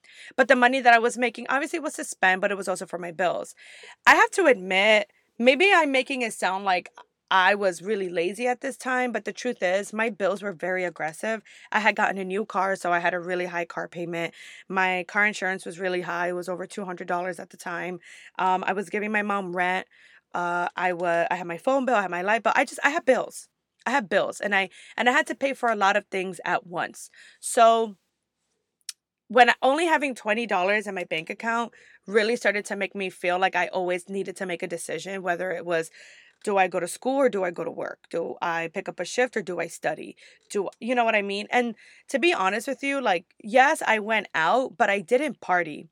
But the money that I was making obviously was to spend, but it was also for my bills. I have to admit, maybe I'm making it sound like. I was really lazy at this time, but the truth is, my bills were very aggressive. I had gotten a new car, so I had a really high car payment. My car insurance was really high; it was over two hundred dollars at the time. Um, I was giving my mom rent. Uh, I was. I had my phone bill. I had my light bill. I just. I had bills. I had bills, and I and I had to pay for a lot of things at once. So, when only having twenty dollars in my bank account really started to make me feel like I always needed to make a decision, whether it was. Do I go to school or do I go to work? Do I pick up a shift or do I study? Do you know what I mean? And to be honest with you, like yes, I went out, but I didn't party.